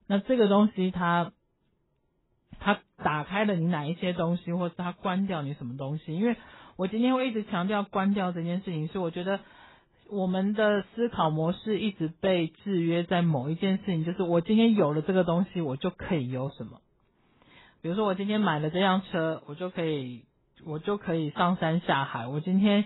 那这个东西它。他打开了你哪一些东西，或是他关掉你什么东西？因为我今天会一直强调关掉这件事情，是我觉得我们的思考模式一直被制约在某一件事情，就是我今天有了这个东西，我就可以有什么。比如说，我今天买了这辆车，我就可以，我就可以上山下海。我今天